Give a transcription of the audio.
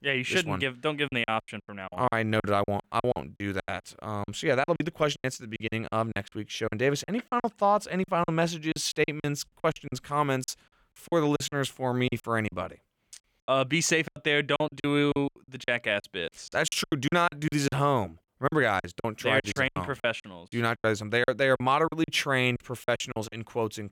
Yeah, you shouldn't one. give. Don't give them the option from now on. All right, noted. I won't. I won't do that. Um, so yeah, that'll be the question answered at the beginning of next week's show. And Davis, any final thoughts? Any final messages, statements, questions, comments for the listeners, for me, for anybody? Uh, be safe out there. Don't do the jackass bits. That's true. Do not do these at home. Remember, guys, don't try. They're trained at home. professionals. Do not try this. They are they are moderately trained professionals in quotes, in